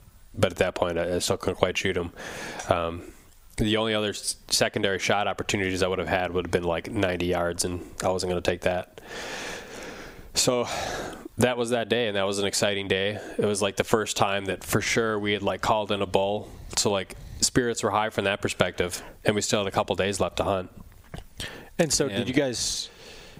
but at that point i, I still couldn't quite shoot him um, the only other s- secondary shot opportunities i would have had would have been like 90 yards and i wasn't going to take that so that was that day and that was an exciting day it was like the first time that for sure we had like called in a bull so like spirits were high from that perspective and we still had a couple of days left to hunt and so and did you guys